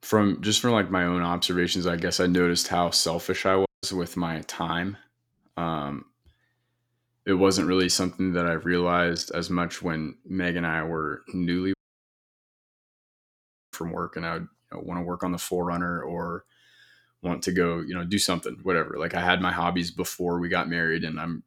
from just from like my own observations, I guess I noticed how selfish I was with my time. Um, it wasn't really something that I realized as much when Meg and I were newlyweds. from work and I'd want to work on the forerunner or want to go, you know, do something whatever. Like I had my hobbies before we got married and I'm